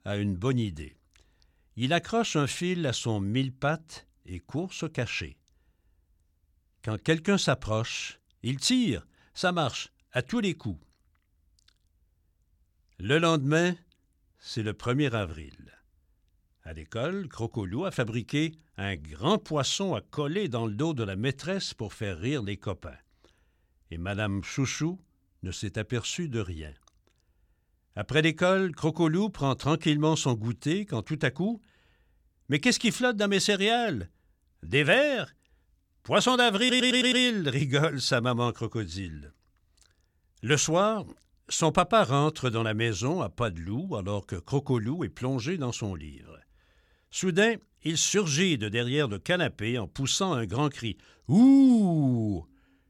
a une bonne idée. Il accroche un fil à son mille-pattes et court se cacher. Quand quelqu'un s'approche, il tire. Ça marche. À tous les coups. Le lendemain, c'est le 1er avril. À l'école, Crocolou a fabriqué un grand poisson à coller dans le dos de la maîtresse pour faire rire les copains. Et madame Chouchou ne s'est aperçue de rien. Après l'école, Crocolou prend tranquillement son goûter quand tout à coup, mais qu'est-ce qui flotte dans mes céréales Des vers Poisson d'avril, rigole sa maman crocodile. Le soir, son papa rentre dans la maison à pas de loup, alors que Crocolou est plongé dans son livre. Soudain, il surgit de derrière le canapé en poussant un grand cri. Ouh